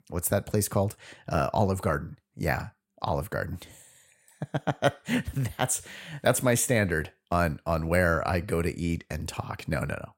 what's that place called? Uh, Olive Garden. Yeah, Olive Garden. that's that's my standard on on where I go to eat and talk. No, no, no,